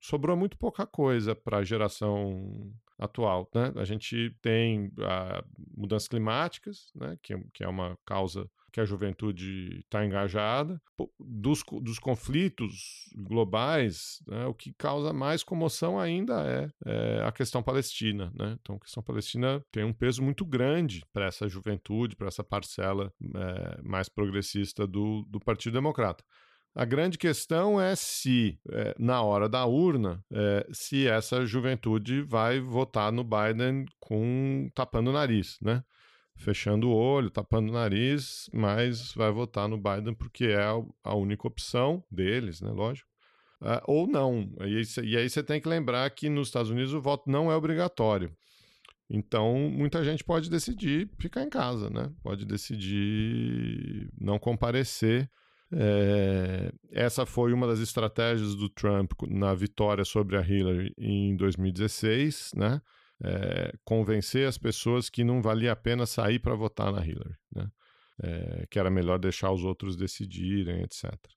sobrou muito pouca coisa para a geração atual, né? A gente tem mudanças climáticas, né? que, que é uma causa que a juventude está engajada. Dos, dos conflitos globais, né? o que causa mais comoção ainda é, é a questão palestina. Né? Então, a questão palestina tem um peso muito grande para essa juventude, para essa parcela é, mais progressista do, do Partido Democrata. A grande questão é se, na hora da urna, se essa juventude vai votar no Biden com tapando o nariz, né? Fechando o olho, tapando o nariz, mas vai votar no Biden porque é a única opção deles, né? Lógico, ou não. E aí você tem que lembrar que nos Estados Unidos o voto não é obrigatório. Então muita gente pode decidir ficar em casa, né? Pode decidir não comparecer. É, essa foi uma das estratégias do Trump na vitória sobre a Hillary em 2016, né? É, convencer as pessoas que não valia a pena sair para votar na Hillary, né? É, que era melhor deixar os outros decidirem, etc.